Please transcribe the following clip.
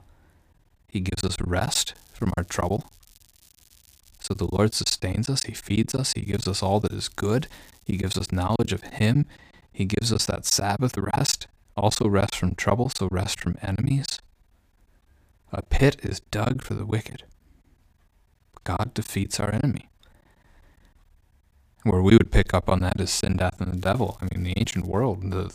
He gives us rest from our trouble. So the Lord sustains us, He feeds us, He gives us all that is good. He gives us knowledge of Him. He gives us that Sabbath rest, also rest from trouble, so rest from enemies. A pit is dug for the wicked. God defeats our enemy. Where we would pick up on that is sin, death, and the devil. I mean, the ancient world, the,